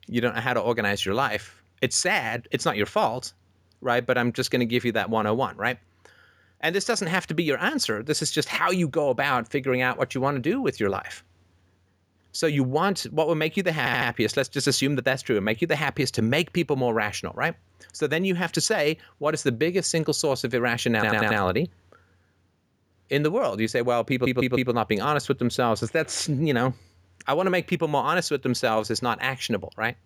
you don't know how to organize your life. It's sad. It's not your fault right but i'm just going to give you that 101 right and this doesn't have to be your answer this is just how you go about figuring out what you want to do with your life so you want what will make you the happiest let's just assume that that's true and make you the happiest to make people more rational right so then you have to say what is the biggest single source of irrationality in the world you say well people not being honest with themselves is that's you know i want to make people more honest with themselves It's not actionable right